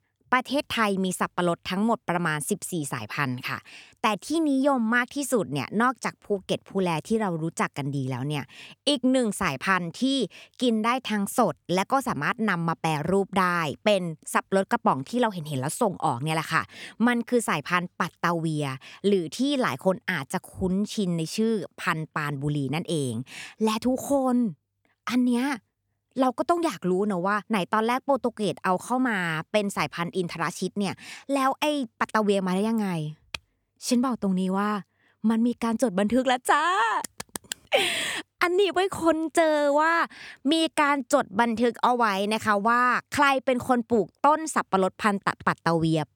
ประเทศไทยมีสับปะรดทั้งหมดประมาณ14สายพันธุ์ค่ะแต่ที่นิยมมากที่สุดเนี่ยนอกจากภูเก็ตภูแลที่เรารู้จักกันดีแล้วเนี่ยอีกหนึ่งสายพันธุ์ที่กินได้ทั้งสดและก็สามารถนํามาแปรรูปได้เป็นสับปะรดกระป๋องที่เราเห็นเนแล้วส่งออกเนี่ยแหละค่ะมันคือสายพันธุ์ปัตตาเวียหรือที่หลายคนอาจจะคุ้นชินในชื่อพันธุปานบุรีนั่นเองและทุกคนอันเนี้ยเราก็ต้องอยากรู้นะว่าไหนตอนแรกโปรตตเกตเอาเข้ามาเป็นสายพันธุ์อินทราชิตเนี่ยแล้วไอ้ปัต,ตเวียมาได้ยังไง ฉันบอกตรงนี้ว่ามันมีการจดบันทึกแล้วจ้า อันนี้ไว้คนเจอว่ามีการจดบันทึกเอาไว้นะคะว่าใครเป็นคนปลูกต้นสับปะรดพันธุ์ตปัตเวีย